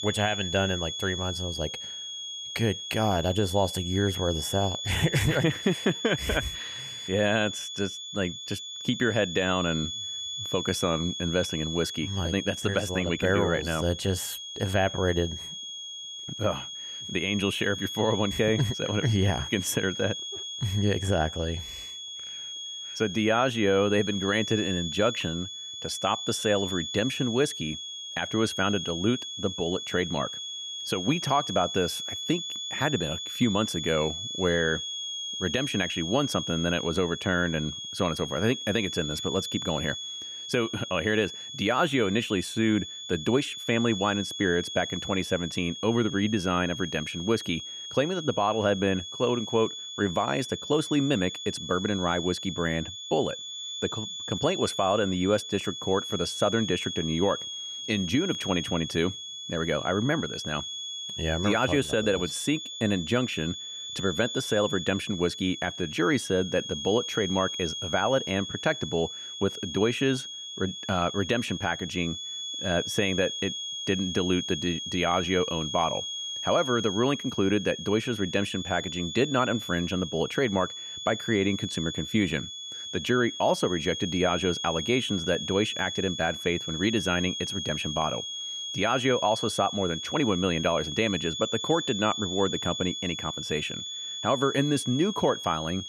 which I haven't done in like three months. And I was like, "Good God, I just lost a year's worth of salt." yeah, it's just like just keep your head down and focus on investing in whiskey. Like, I think that's the best thing we can do right now. That just evaporated. Oh, the angel share of your 401k? Is that what? It yeah, considered that. yeah, exactly. So diageo they have been granted an injunction to stop the sale of redemption whiskey after it was found to dilute the bullet trademark so we talked about this i think it had to be a few months ago where redemption actually won something and then it was overturned and so on and so forth i think i think it's in this but let's keep going here so, oh, here it is. Diageo initially sued the Deutsch family wine and spirits back in 2017 over the redesign of Redemption whiskey, claiming that the bottle had been "quote unquote" revised to closely mimic its bourbon and rye whiskey brand Bullet. The co- complaint was filed in the U.S. District Court for the Southern District of New York in June of 2022. There we go. I remember this now. Yeah, I remember Diageo said that it was. would seek an injunction to prevent the sale of Redemption whiskey after the jury said that the Bullet trademark is valid and protectable with Deutsch's. Redemption packaging, uh, saying that it didn't dilute the Diageo owned bottle. However, the ruling concluded that Deutsche's redemption packaging did not infringe on the bullet trademark by creating consumer confusion. The jury also rejected Diageo's allegations that Deutsche acted in bad faith when redesigning its redemption bottle. Diageo also sought more than $21 million in damages, but the court did not reward the company any compensation. However, in this new court filing